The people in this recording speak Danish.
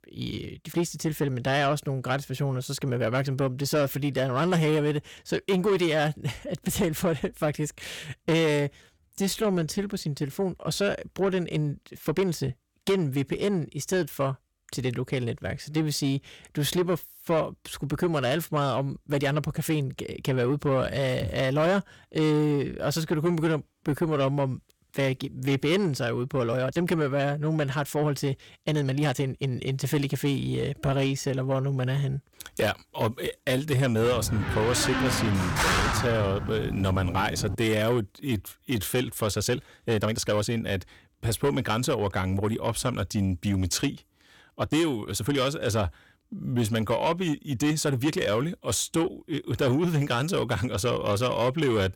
i de fleste tilfælde, men der er også nogle gratis versioner, så skal man være opmærksom på, om det er så, fordi der er nogle andre her, ved det. Så en god idé er at betale for det, faktisk. Det slår man til på sin telefon, og så bruger den en forbindelse gennem VPN i stedet for til det lokale netværk. Så det vil sige, du slipper for at skulle bekymre dig alt for meget om, hvad de andre på caféen kan være ude på af, af løjer, og så skal du kun bekymre dig om, om hvad VPN'en ud ude på, og dem kan man være nogen, man har et forhold til, andet end man lige har til en, en tilfældig café i Paris, eller hvor nu man er henne. Ja, og alt det her med at sådan prøve at sikre sine data, og, når man rejser, det er jo et, et, et felt for sig selv. Der var en, der skrev også ind, at pas på med grænseovergangen, hvor de opsamler din biometri, og det er jo selvfølgelig også, altså hvis man går op i, i det, så er det virkelig ærgerligt at stå derude ved en grænseovergang og så, og så opleve, at